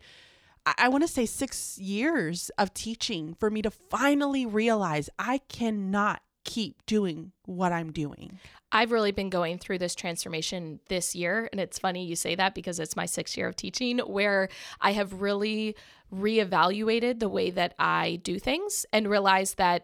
I want to say six years of teaching for me to finally realize I cannot keep doing what I'm doing. I've really been going through this transformation this year. And it's funny you say that because it's my sixth year of teaching where I have really reevaluated the way that I do things and realized that